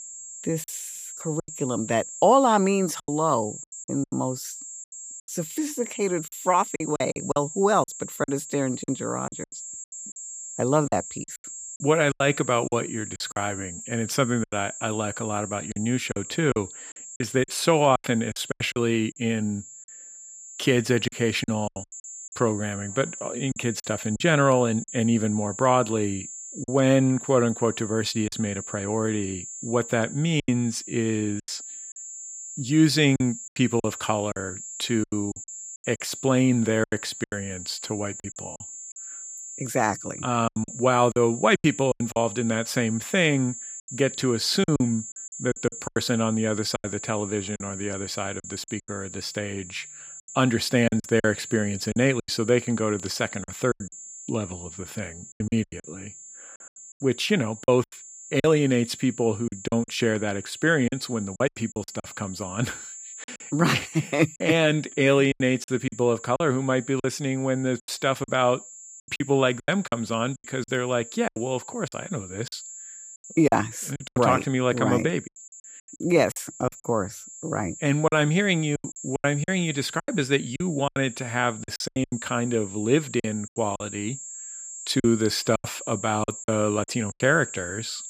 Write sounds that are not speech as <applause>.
this curriculum that all I means hello in the most sophisticated, frothy way? Well, who else but Fred Astaire and Ginger Rogers? I love that piece. What I like about what you're describing, and it's something that I, I like a lot about your new show too, is that so often, especially in kids' educational programming, but in kids' stuff in general and, and even more broadly, when quote unquote diversity is made a priority, what that means is using people of color to explain their experience to white people exactly um, while the white people involved in that same thing get to assume that the person on the other side of the television or the other side of the speaker or the stage understands their experience innately so they can go to the second or third level of the thing immediately which you know both alienates people who don't share that experience when the white people stuff comes on <laughs> right <laughs> and alienates the people of color who might be listening when the stuff about People like them comes on because they're like, yeah, well, of course I know this. Yes. Don't right, talk to me like right. I'm a baby. Yes, of course. Right. And what I'm hearing you, what I'm hearing you describe is that you wanted to have the same kind of lived-in quality to the stuff about the Latino characters,